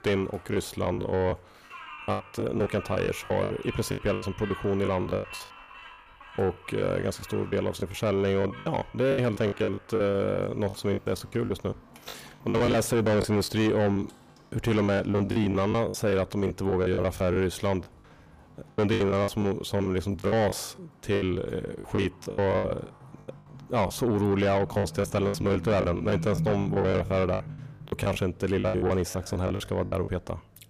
och Ryssland och att Nokian Tires har i princip hela som produktion i landet och ganska stor del av sin försäljning. Och ja, det är helt enkelt något som inte är så kul just nu. Och när man läser i Dagens Industri om hur till och med Lundinarna säger att de inte vågar göra affärer i Ryssland. Lundinarna som, som liksom dras till skit och ja, så oroliga och konstiga ställen som möjligt i världen. När inte ens de vågar göra affärer där, då kanske inte lilla Johan Isaksson heller ska vara där och peta.